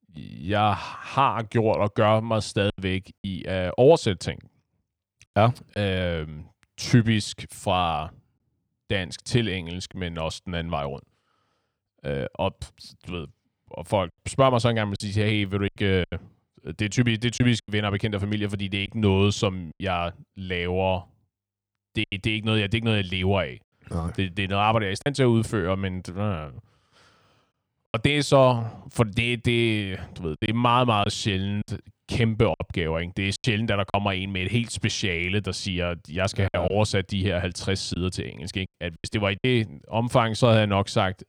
øh, jeg har gjort og gør mig stadigvæk i øh, Ja. Øh, typisk fra dansk til engelsk, men også den anden vej rundt. Øh, og, du ved, og folk spørger mig så engang og siger: "Hey, vil du ikke? Øh, det er typisk det venner, bekendte, familie, fordi det er ikke noget, som jeg laver." Det, det, er ikke noget, jeg, det er ikke noget, jeg lever af. Det, det er noget arbejde, jeg er i stand til at udføre, men. Og det er så, for det, det, du ved, det er meget, meget sjældent kæmpe opgaver. Ikke? Det er sjældent, at der kommer en med et helt speciale, der siger, at jeg skal have oversat de her 50 sider til engelsk. Ikke? At Hvis det var i det omfang, så havde jeg nok sagt,